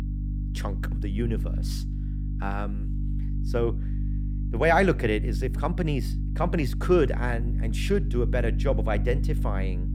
chunk of the universe. Um, so the way I look at it is if companies, companies could and, and should do a better job of identifying